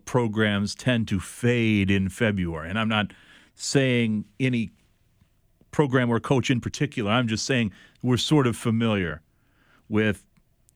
programs tend to fade in february and i'm not saying any program or coach in particular i'm just saying we're sort of familiar with